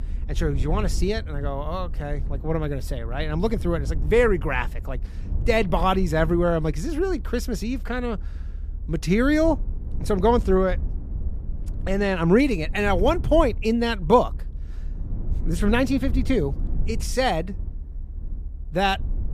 And so, you want to see it? And I go, oh, Okay, like what am I going to say? Right. And I'm looking through it, and it's like very graphic, like dead bodies everywhere. I'm like, Is this really Christmas Eve kind of material? And so I'm going through it, and then I'm reading it. And at one point in that book, this is from 1952. It said that